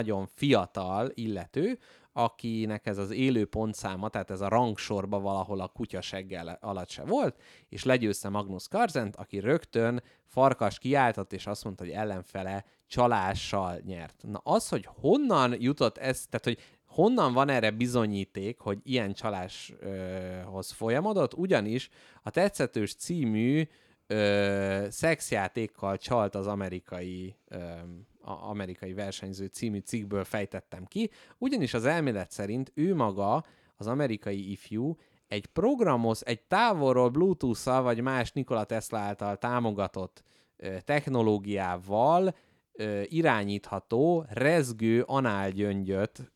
fiatal illető, akinek ez az élő pontszáma, tehát ez a rangsorba valahol a kutya seggel alatt se volt, és legyőzte Magnus Karzent, aki rögtön farkas kiáltott, és azt mondta, hogy ellenfele csalással nyert. Na az, hogy honnan jutott ez, tehát hogy honnan van erre bizonyíték, hogy ilyen csaláshoz folyamodott, ugyanis a tetszetős című ö, szexjátékkal csalt az amerikai ö, a amerikai versenyző című cikkből fejtettem ki, ugyanis az elmélet szerint ő maga, az amerikai ifjú, egy programoz, egy távolról Bluetooth-szal, vagy más Nikola Tesla által támogatott technológiával irányítható, rezgő análgyöngyöt